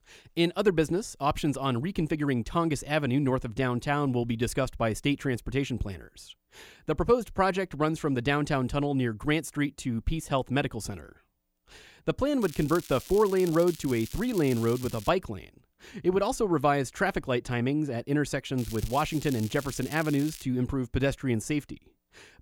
in other business options on reconfiguring tongass avenue north of downtown will be discussed by state transportation planners the proposed project runs from the downtown tunnel near grant street to peace health medical center the plan would convert the four lane road to a three lane road with a bike lane it would also revise traffic light timings at intersections with washington and jefferson avenues to improve pedestrian safety